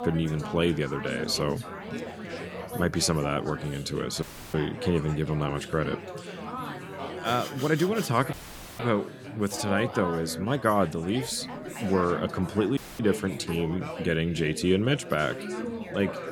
Couldn't even play the other day, so might be some of that working into it. So you can't even give them that much credit. Uh, what I do want to talk about with tonight, though, is my God, the Leafs were a completely different team getting JT and Mitch back. Like